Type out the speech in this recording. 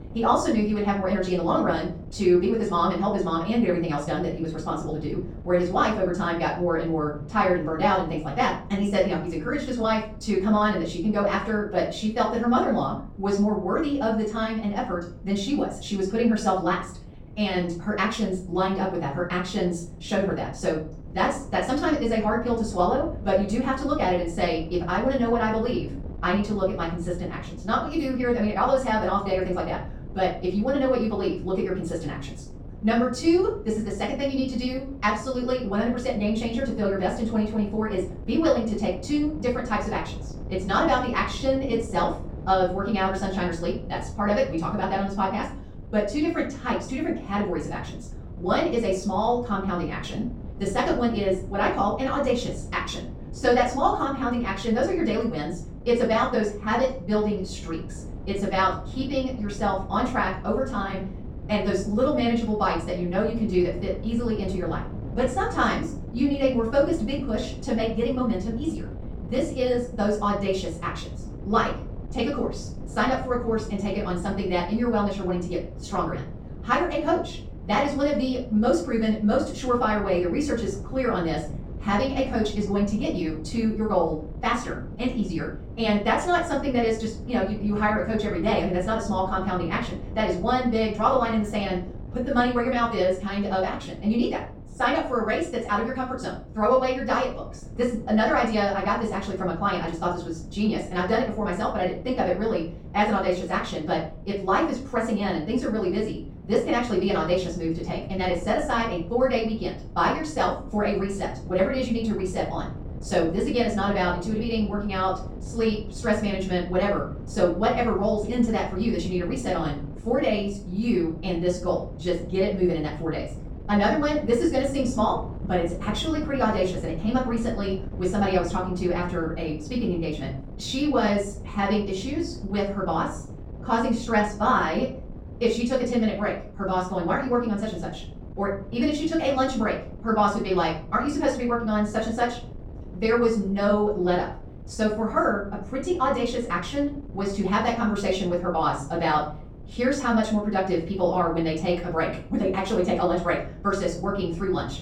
He also knew he would have more energy in the long run to be with his mom and help his mom and get everything else done that he was responsible to do, where his wife over time got more and more tired and burned out and things like that. And he said, you know, he's encouraged his wife. To come on and that she can go after, but she felt that her mother in law was more worthy of the time and effort than she was. She was putting herself last, and her actions lined up with that. Her actions showed her that. So that's that sometimes is a hard pill to swallow, but you do have to look at it and say, if I want to know what I believe. I need to look at my consistent actions, not what you do here. I mean, all of us have an off day or things like that. But if you want to know what you believe, look at your consistent actions. Number two, this is the second thing you need to do. Absolutely 100% game changer to feel your best in 2024 is be willing to take two different types of actions. It's not about the action itself. Of working out or sunshine or sleep. That's part of it. We talk about that on this podcast. But two different types, two different categories of actions. One is a small compounding action. The second one is what I call an audacious action. So, that small compounding action, those are your daily wins. It's about those habit building streaks, it's about keeping yourself on track over time. And those little manageable bites that you know you can do that fit easily into your life. But sometimes you need a more focused big push to make getting momentum easier. This is those audacious actions like take a course, sign up for a course and take it on something that in your wellness you're wanting to get stronger in, hire a coach that is one of the most proven most surefire way the research is clear on this having a coach is going to get you to your goal faster and easier and that's not something that is just you know you, you hire a coach every day i mean that's not a small compounding action that is one big draw the line in the sand put the money where your mouth is kind of action and you need that sign up for a race that's out of your comfort zone throw away your diet books this another idea i got this actually from a client i just thought this was genius and i've done it before myself but i didn't think of it really as an audacious action but if life is pressing in and things are really busy this can actually be an audacious move to take and that is set aside a four day weekend by yourself for a reset whatever it is you need to reset on so this again is not about intuitive eating working out Sleep, stress management, whatever. So, whatever rolls into that for you that you need a reset on, four days, you and this goal. Just get it moving in that four days. Another one, this is going to seem small, but it's actually pretty audacious. And it came up recently with somebody I was talking to after a speaking engagement. She was having issues with her boss. Causing stress by if she took a 10 minute break, her boss going, Why aren't you working on such and such? Or even if she took a lunch break, her boss would be like, Aren't you supposed to be working on such and such? There was no let up. So for her, a pretty audacious action was to have that conversation with her boss about here's how much more productive people are when they take a break. Where they actually take a lunch break versus working through lunch.